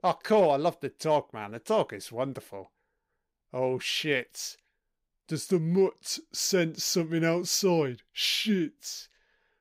Oh cool I love the dog, man the dog is wonderful Oh shit Does the mutt sense something outside shit